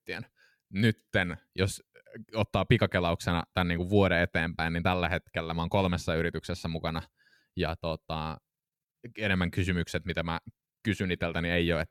Nyt jos ottaa pikakelauksena tämän niin kuin, vuoden eteenpäin, niin tällä hetkellä mä oon kolmessa yrityksessä mukana. Ja tota, enemmän kysymykset, mitä mä kysyn itseltäni ei ole,